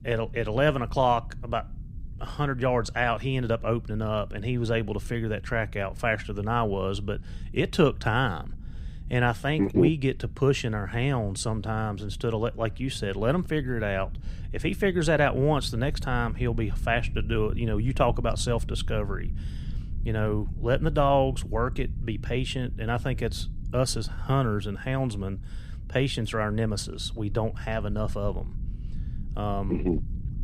at 11 o'clock, about a 100 yards out, he ended up opening up and he was able to figure that track out faster than I was. But it took time. And I think mm-hmm. we get to push in our hounds sometimes instead of, let, like you said, let them figure it out. If he figures that out once, the next time he'll be faster to do it. You know, you talk about self discovery, you know, letting the dogs work it, be patient. And I think it's us as hunters and houndsmen, patience are our nemesis. We don't have enough of them. Um, mm-hmm.